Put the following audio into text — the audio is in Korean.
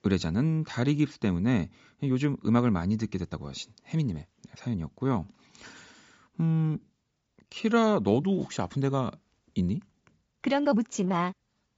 의뢰자는 다리깁스 때문에 요즘 음악을 많이 듣게 됐다고 하신 해미 님의 사연이었고요. 음. 키라 너도 혹시 아픈 데가 있니? 그런 거 묻지 마.